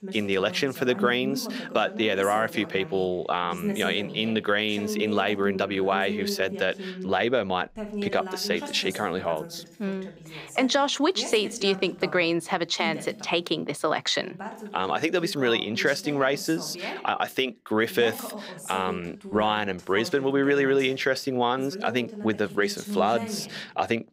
in the election for the Greens. But yeah, there are a few people, um, you know, in in the Greens, in Labor, in WA, who've said that Labor might pick up the seat that she currently holds. Mm. And Josh, which seats do you think the Greens have a chance at taking this election? Um, I think there'll be some really interesting races. I, I think Griffith, um, Ryan, and Brisbane will be really, really interesting ones. I think with the recent floods, I think